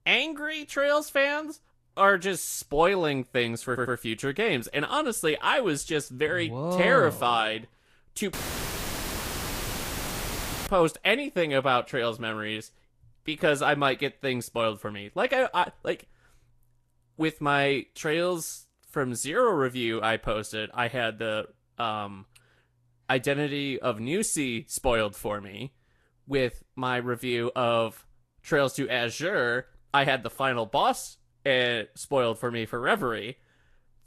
angry trails fans are just spoiling things for future games. And honestly, I was just very Whoa. terrified to post anything about trails memories because I might get things spoiled for me. Like I, I like with my trails from zero review i posted i had the um, identity of New C spoiled for me with my review of trails to azure i had the final boss uh, spoiled for me for Reverie.